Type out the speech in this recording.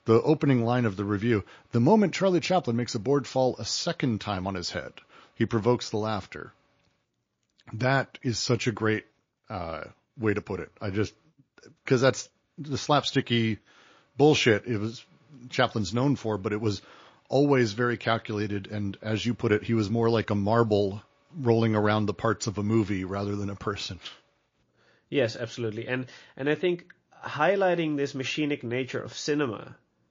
The opening line of the review: the moment Charlie Chaplin makes a board fall a second time on his head, he provokes the laughter. That is such a great uh, way to put it. I just because that's the slapsticky bullshit. It was. Chaplin's known for, but it was always very calculated. And as you put it, he was more like a marble rolling around the parts of a movie rather than a person. Yes, absolutely. And and I think highlighting this machinic nature of cinema